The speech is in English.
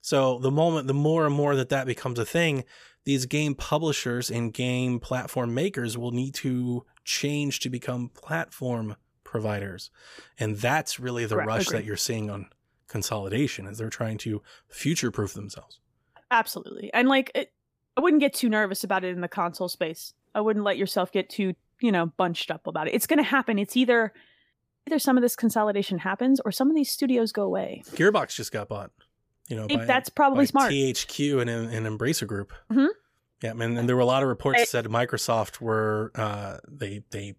So the moment, the more and more that that becomes a thing, these game publishers and game platform makers will need to change to become platform providers. And that's really the Correct. rush Agreed. that you're seeing on consolidation as they're trying to future proof themselves. Absolutely. And like it, I wouldn't get too nervous about it in the console space, I wouldn't let yourself get too. You know, bunched up about it. It's going to happen. It's either either some of this consolidation happens, or some of these studios go away. Gearbox just got bought, you know. By, that's probably by smart. THQ and, and, and Embracer Group. Mm-hmm. Yeah, I mean, and there were a lot of reports I, that said Microsoft were uh, they they